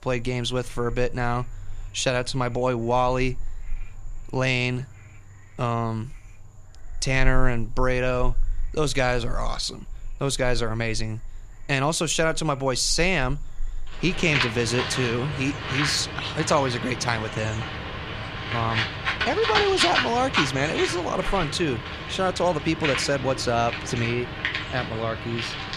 played games with for a bit now. Shout out to my boy Wally Lane. Um, Tanner and Brado, those guys are awesome. Those guys are amazing. And also shout out to my boy Sam. He came to visit too. He he's it's always a great time with him. Um everybody was at Malarkey's, man. It was a lot of fun too. Shout out to all the people that said what's up to me at Malarkey's.